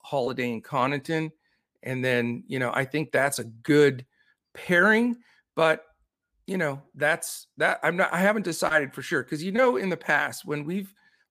Holiday, and Connaughton, and then you know I think that's a good pairing. But you know that's that I'm not I haven't decided for sure because you know in the past when we've